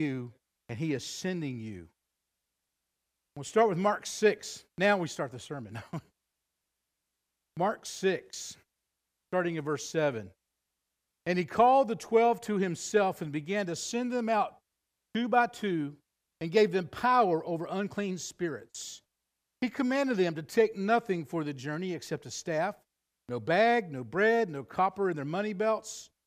and he is sending you. we'll start with mark 6. now we start the sermon. mark 6, starting at verse 7. and he called the twelve to himself and began to send them out two by two and gave them power over unclean spirits. He commanded them to take nothing for the journey except a staff, no bag, no bread, no copper in their money belts,